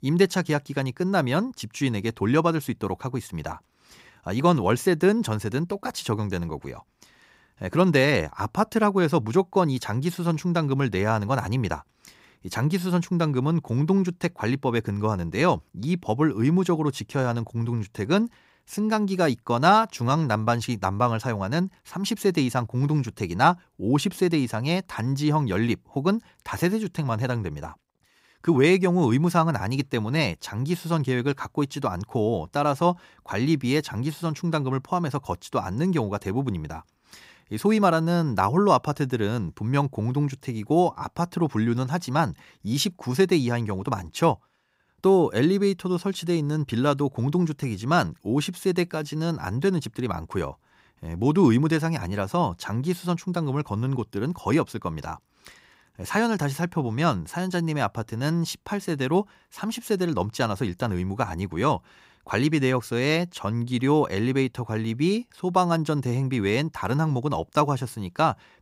임대차 계약 기간이 끝나면 집주인에게 돌려받을 수 있도록 하고 있습니다. 이건 월세든 전세든 똑같이 적용되는 거고요. 그런데 아파트라고 해서 무조건 이 장기수선충당금을 내야 하는 건 아닙니다. 장기수선충당금은 공동주택관리법에 근거하는데요. 이 법을 의무적으로 지켜야 하는 공동주택은 승강기가 있거나 중앙난방식 난방을 사용하는 30세대 이상 공동주택이나 50세대 이상의 단지형 연립 혹은 다세대 주택만 해당됩니다. 그 외의 경우 의무사항은 아니기 때문에 장기수선 계획을 갖고 있지도 않고 따라서 관리비에 장기수선충당금을 포함해서 걷지도 않는 경우가 대부분입니다. 소위 말하는 나홀로 아파트들은 분명 공동주택이고 아파트로 분류는 하지만 29세대 이하인 경우도 많죠. 또 엘리베이터도 설치되어 있는 빌라도 공동주택이지만 50세대까지는 안 되는 집들이 많고요. 모두 의무 대상이 아니라서 장기수선 충당금을 걷는 곳들은 거의 없을 겁니다. 사연을 다시 살펴보면 사연자님의 아파트는 18세대로 30세대를 넘지 않아서 일단 의무가 아니고요. 관리비 내역서에 전기료, 엘리베이터 관리비, 소방안전 대행비 외엔 다른 항목은 없다고 하셨으니까